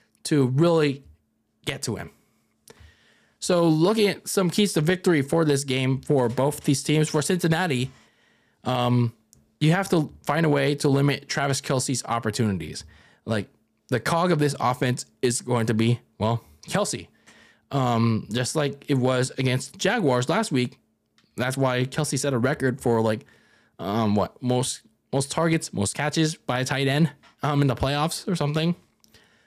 to really get to him. So looking at some keys to victory for this game for both these teams for Cincinnati, um, you have to find a way to limit Travis Kelsey's opportunities. Like the cog of this offense is going to be well Kelsey, um, just like it was against Jaguars last week. That's why Kelsey set a record for like um, what most most targets, most catches by a tight end um in the playoffs or something.